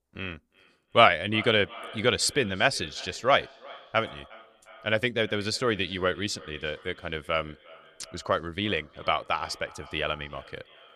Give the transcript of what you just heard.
Mm. Right, and you got to you got to spin the message just right, haven't you? And I think that there was a story that you wrote recently that, that kind of. Um... It was quite revealing about that aspect of the lme market